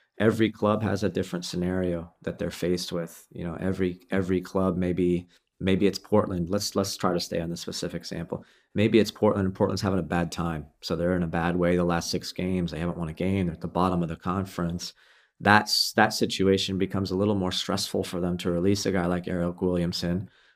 every club has a different scenario that they're faced with. You know, every every club maybe maybe it's Portland. Let's let's try to stay on the specific sample. Maybe it's Portland. and Portland's having a bad time, so they're in a bad way. The last six games, they haven't won a game. They're at the bottom of the conference. That's that situation becomes a little more stressful for them to release a guy like Eric Williamson